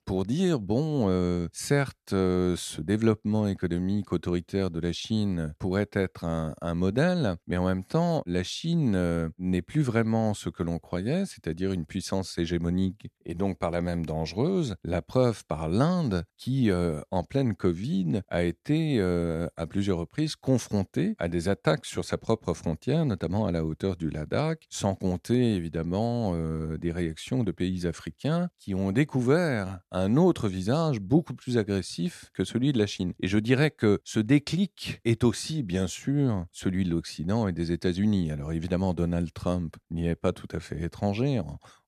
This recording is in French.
pour dire, bon, euh, certes, ce développement économique autoritaire de la Chine pourrait être un, un modèle, mais en même la Chine n'est plus vraiment ce que l'on croyait, c'est-à-dire une puissance hégémonique et donc par la même dangereuse. La preuve par l'Inde, qui euh, en pleine Covid a été euh, à plusieurs reprises confrontée à des attaques sur sa propre frontière, notamment à la hauteur du Ladakh. Sans compter évidemment euh, des réactions de pays africains qui ont découvert un autre visage beaucoup plus agressif que celui de la Chine. Et je dirais que ce déclic est aussi, bien sûr, celui de l'Occident et des Etats-Unis. Alors, évidemment, Donald Trump n'y est pas tout à fait étranger hein,